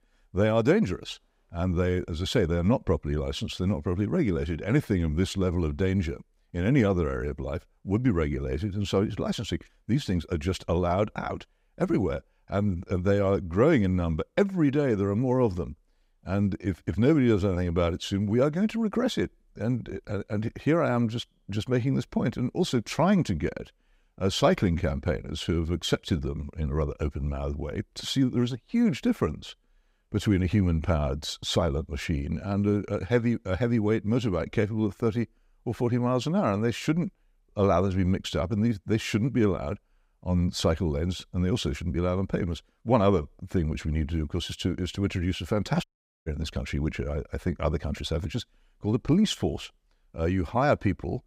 They are dangerous. And they, as I say, they are not properly licensed, they're not properly regulated. Anything of this level of danger in any other area of life would be regulated. And so it's licensing. These things are just allowed out everywhere. And, and they are growing in number. Every day, there are more of them. And if, if nobody does anything about it soon, we are going to regress it. And, and, and here I am just, just making this point, and also trying to get uh, cycling campaigners who have accepted them in a rather open-mouthed way to see that there is a huge difference between a human-powered silent machine and a, a, heavy, a heavyweight motorbike capable of 30 or 40 miles an hour, and they shouldn't allow them to be mixed up, and they, they shouldn't be allowed. On cycle lanes, and they also shouldn't be allowed on pavements. One other thing which we need to do, of course, is to is to introduce a fantastic idea in this country, which I, I think other countries have, which is called a police force. Uh, you hire people